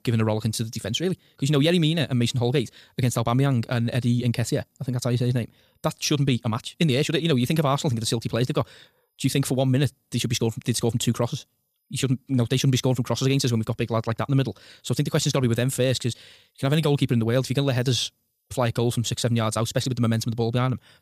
giving a rollick into the defense, really, because you know Yerry Mina and Mason Holgate against Albamiang and Eddie and I think that's how you say his name. That shouldn't be a match in the air, should it? You know, you think of Arsenal, think of the silky players they've got. Do you think for one minute they should be scored They'd score from two crosses you shouldn't, you know, they shouldn't be scoring from crosses against us when we've got big lads like that in the middle. so i think the question's got to be with them first, because you can have any goalkeeper in the world if you're going to let headers fly at goals from six, seven yards out, especially with the momentum of the ball behind them.